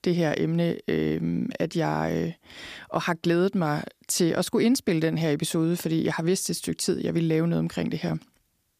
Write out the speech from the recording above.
det her emne, øh, at jeg øh, og har glædet mig til at skulle indspille den her episode, fordi jeg har vidst et stykke tid, at jeg vil lave noget omkring det her.